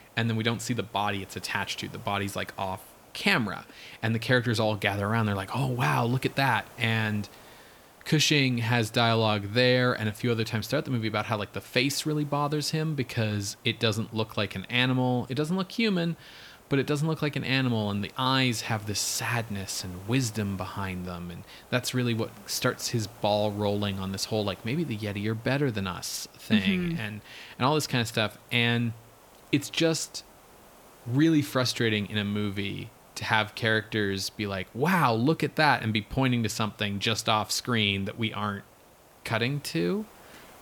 and then we don't see the body it's attached to. The body's like off camera, and the characters all gather around. They're like, "Oh, wow, look at that!" And Cushing has dialogue there, and a few other times throughout the movie about how like the face really bothers him because it doesn't look like an animal. It doesn't look human but it doesn't look like an animal and the eyes have this sadness and wisdom behind them and that's really what starts his ball rolling on this whole like maybe the yeti are better than us thing mm-hmm. and and all this kind of stuff and it's just really frustrating in a movie to have characters be like wow look at that and be pointing to something just off screen that we aren't cutting to